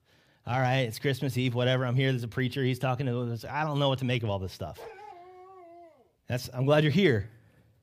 all right it's christmas eve whatever i'm here there's a preacher he's talking to us i don't know what to make of all this stuff That's, i'm glad you're here